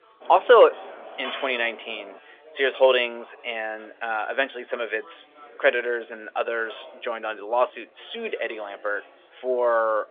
Also, in 2019, Sears Holdings and uh, eventually some of its creditors and others joined on to the lawsuit, sued Eddie Lampert for